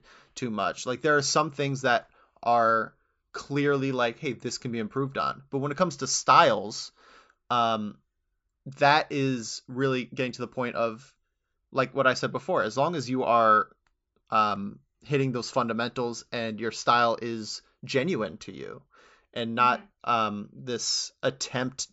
too much, like there are some things that are clearly like, hey, this can be improved on. But when it comes to styles, um, that is really getting to the point of, like what I said before, as long as you are. Um, Hitting those fundamentals and your style is genuine to you, and not um, this attempt